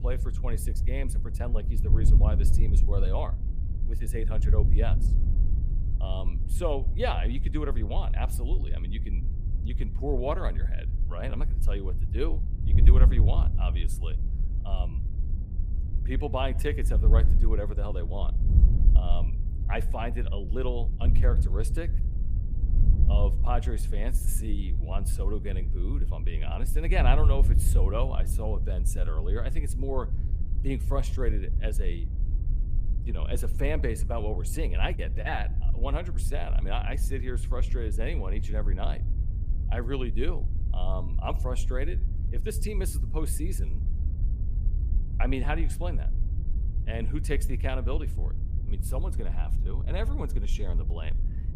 for 26 games and pretend like he's the reason why this team is where they are with his 800 ops um, so yeah you could do whatever you want absolutely i mean you can you can pour water on your head right i'm not going to tell you what to do you can do whatever you want obviously um, people buying tickets have the right to do whatever the hell they want. Um, I find it a little uncharacteristic of Padre's fans to see Juan Soto getting booed if I'm being honest. and again, I don't know if it's Soto. I saw what Ben said earlier. I think it's more being frustrated as a you know as a fan base about what we're seeing, and I get that 100 percent. I mean, I, I sit here as frustrated as anyone each and every night. I really do. um I'm frustrated if this team misses the postseason. I mean, how do you explain that? And who takes the accountability for it? I mean, someone's gonna have to, and everyone's gonna share in the blame